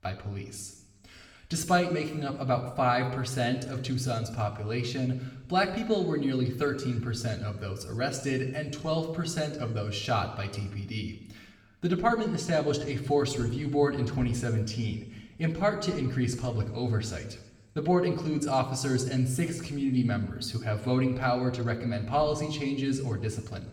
by police. Despite making up about 5% of Tucson's population, black people were nearly 13% of those arrested and 12% of those shot by TPD the department established a force review board in twenty seventeen in part to increase public oversight the board includes officers and six community members who have voting power to recommend policy changes or discipline